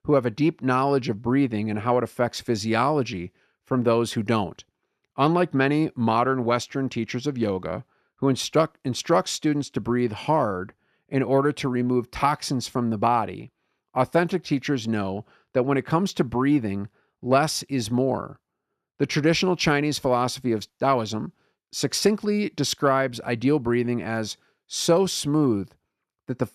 who have a deep knowledge of breathing and how it affects physiology from those who don't. Unlike many modern Western teachers of yoga, who instruct, instruct students to breathe hard in order to remove toxins from the body, authentic teachers know that when it comes to breathing, less is more. The traditional Chinese philosophy of Taoism succinctly describes ideal breathing as so smooth that the